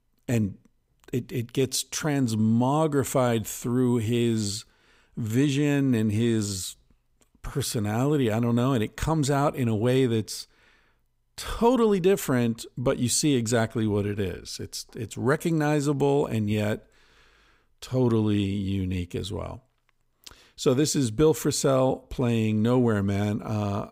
And it, it gets transmogrified through his vision and his personality. I don't know, and it comes out in a way that's totally different, but you see exactly what it is. It's it's recognizable and yet totally unique as well. So this is Bill Frisell playing Nowhere Man. Uh,